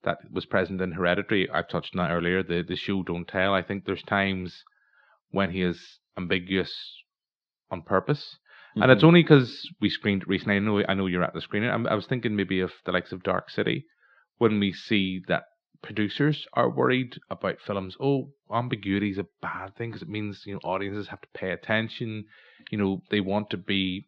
that was present in hereditary i've touched on that earlier the, the show don't tell i think there's times when he is ambiguous on purpose Mm-hmm. And it's only because we screened recently. I know, I know you're at the screening. I was thinking maybe of the likes of Dark City, when we see that producers are worried about films. Oh, ambiguity is a bad thing because it means you know audiences have to pay attention. You know they want to be